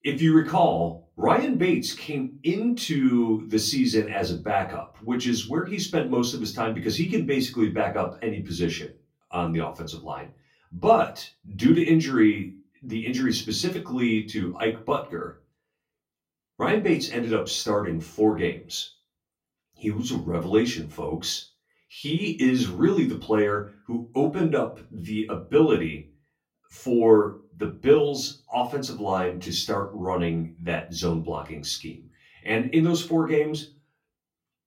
If you recall, Ryan Bates came into the season as a backup, which is where he spent most of his time because he can basically back up any position on the offensive line. But due to injury, the injury specifically to Ike Butker, Ryan Bates ended up starting four games. He was a revelation, folks. He is really the player who opened up the ability. For the Bills' offensive line to start running that zone blocking scheme. And in those four games,